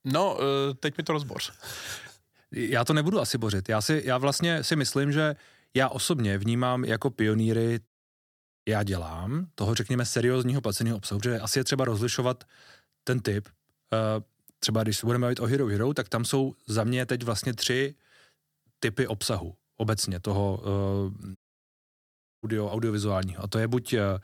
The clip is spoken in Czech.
No, teď mi to rozboř. Já to nebudu asi bořit. Já, si, já vlastně si myslím, že já osobně vnímám jako pionýry já dělám, toho, řekněme, seriózního placeného obsahu, že asi je třeba rozlišovat ten typ. Třeba když si budeme mluvit o Hero, Hero, tak tam jsou za mě teď vlastně tři typy obsahu obecně, toho audio-audiovizuálního. A to je buď